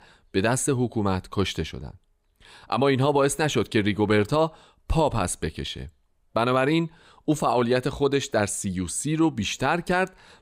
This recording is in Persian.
به دست حکومت کشته شدند اما اینها باعث نشد که ریگوبرتا پاپس بکشه بنابراین او فعالیت خودش در سی سی رو بیشتر کرد